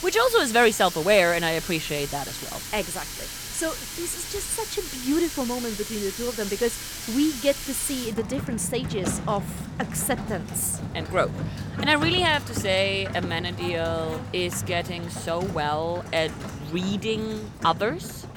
Which also is very self aware, and I appreciate that as well. Exactly. So this is just such a beautiful moment between the two of them because we get to see the different stages of acceptance. And growth. And I really have to say, Amenadiel is getting so well at reading others